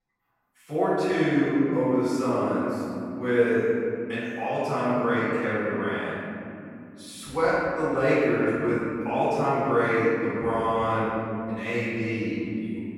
four two over the Suns with an all time great Kevin Durant, swept the Lakers with all time great LeBron and A D.